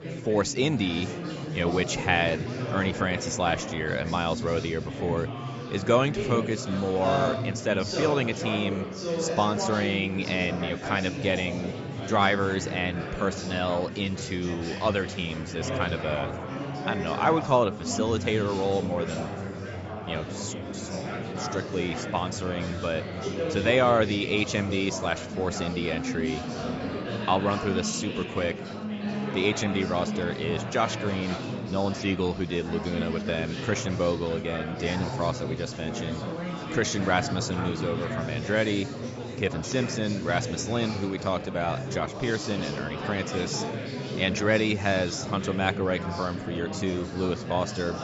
Force Indy, you know, which had Ernie Francis last year and Miles Rowe the year before, is going to focus more instead of fielding a team sponsoring and you know kind of getting drivers and personnel into other teams this kind of a i don't know i would call it a facilitator role more than you know s- s- strictly sponsoring but so they are the hmd slash force indie entry i'll run through this super quick the hmd roster is josh green nolan siegel who did laguna with them christian bogle again daniel frost that we just mentioned Christian Rasmussen moves over from Andretti, Kiffin Simpson, Rasmus Lind, who we talked about, Josh Pearson, and Ernie Francis. Andretti has Hunter McElroy confirmed for year two. Lewis Foster